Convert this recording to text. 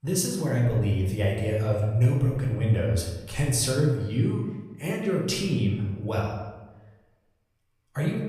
This is where I believe the idea of no broken windows can serve you and your team well. Are you